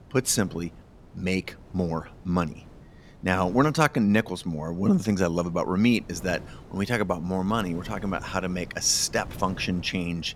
put simply Make more money. Now we're not talking nickels more. One of the things I love about Remit is that when we talk about more money, we're talking about how to make a step function change